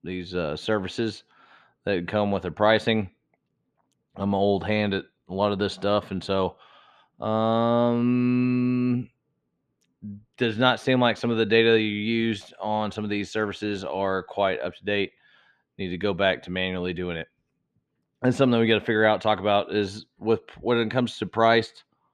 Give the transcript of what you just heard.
these uh, services that come with a pricing i'm an old hand at a lot of this stuff and so um, does not seem like some of the data you used on some of these services are quite up to date. Need to go back to manually doing it. And something we got to figure out, talk about is with when it comes to priced